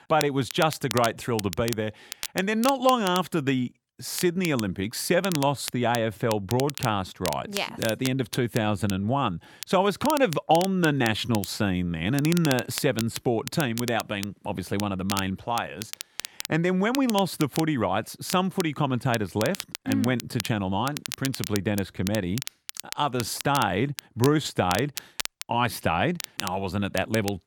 But it was just a great thrill to be there. And then not long after the Sydney Olympics, seven lost the AFL broadcast rights yes. at the end of 2001. So I was kind of on the national scene then and in the seven sport team without being obviously one of the main players. And then when we lost the footy rights, some footy commentators left and mm. went to Channel 9, principally Dennis Cometti. Others stayed. Bruce stayed. I stayed. I wasn't at that level